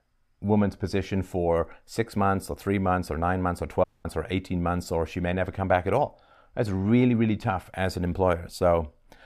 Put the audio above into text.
woman's position for six months, or three months, or nine months, or 12 months, or 18 months, or she may never come back at all. That's really, really tough as an employer. So,